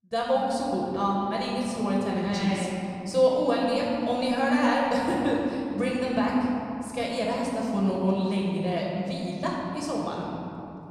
Den var också god. Ja. Men inget slår Italian Nej. cheese. Så OLV om ni hör det här, bring them back. Ska era hästar få någon längre vila i sommar?